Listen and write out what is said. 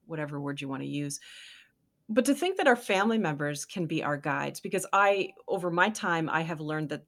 whatever word you want to use. But to think that our family members can be our guides, because I, over my time, I have learned that